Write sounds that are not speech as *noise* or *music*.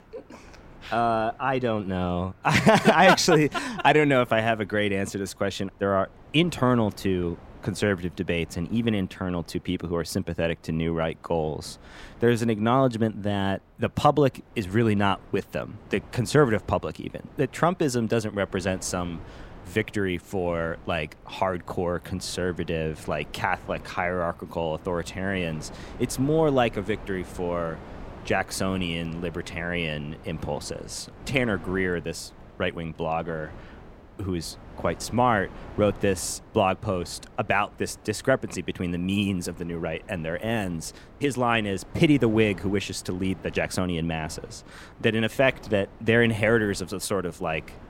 Uh, I don't know. *laughs* I actually, I don't know if I have a great answer to this question. There are internal to conservative debates and even internal to people who are sympathetic to new right goals. There's an acknowledgement that the public is really not with them, the conservative public, even. That Trumpism doesn't represent some victory for like hardcore conservative, like Catholic hierarchical authoritarians. It's more like a victory for. Jacksonian libertarian impulses. Tanner Greer, this right wing blogger who is quite smart, wrote this blog post about this discrepancy between the means of the new right and their ends. his line is pity the whig who wishes to lead the jacksonian masses, that in effect that they're inheritors of a sort of like